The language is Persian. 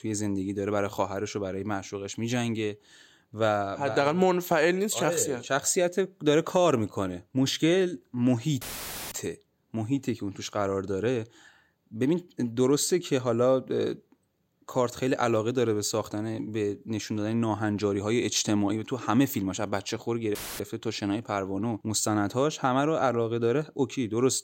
زندگی داره برای خواهرش و برای معشوقش میجنگه و حداقل منفعل نیست شخصیت شخصیت داره کار میکنه مشکل محیطه محیطی که اون توش قرار داره ببین درسته که حالا ده... کارت خیلی علاقه داره به ساختن به نشون دادن ناهنجاری های اجتماعی به تو همه فیلماش از بچه خور گرفته تو شنای پروانه و مستندهاش همه رو علاقه داره اوکی